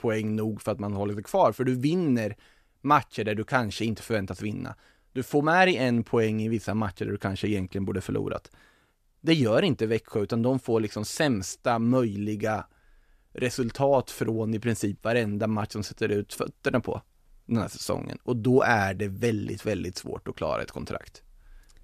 nog för att man håller sig kvar. För du vinner matcher där du kanske inte förväntas vinna. Du får med i en poäng i vissa matcher där du kanske egentligen borde förlorat. Det gör inte Växjö utan de får liksom sämsta möjliga resultat från i princip varenda match som sätter ut fötterna på den här säsongen. Och då är det väldigt, väldigt svårt att klara ett kontrakt.